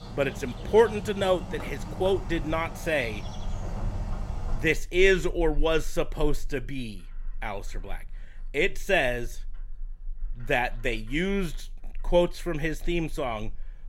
but it's important to note that his quote did not say this is or was supposed to be Alister Black. It says that they used quotes from his theme song